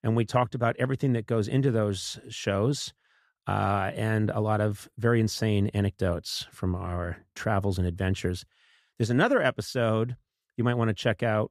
And we talked about everything that goes into those shows uh, and a lot of very insane anecdotes from our travels and adventures. There's another episode you might want to check out